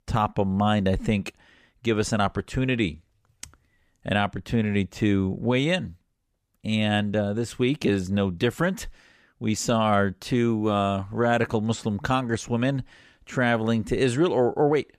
top of mind, I think, give us an opportunity. An opportunity to weigh in, and uh, this week is no different. We saw our two uh, radical Muslim congresswomen traveling to Israel, or, or wait,